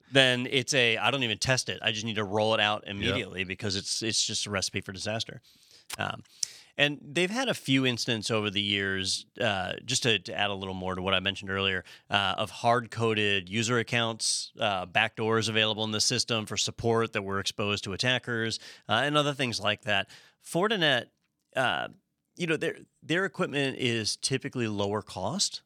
then it's a, I don't even test it. I just need to roll it out immediately yeah. because it's it's just a recipe for disaster. Um, and they've had a few incidents over the years. Uh, just to, to add a little more to what I mentioned earlier, uh, of hard-coded user accounts, uh, backdoors available in the system for support that were exposed to attackers, uh, and other things like that. Fortinet, uh, you know, their equipment is typically lower cost